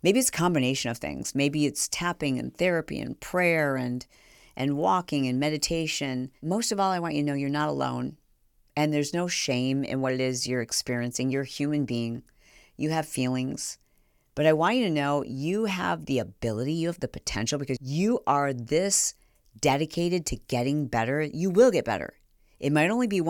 Maybe it's a combination of things. Maybe it's tapping and therapy and prayer and and walking and meditation. Most of all, I want you to know you're not alone. And there's no shame in what it is you're experiencing. You're a human being. You have feelings. But I want you to know you have the ability, you have the potential because you are this dedicated to getting better. You will get better. It might only be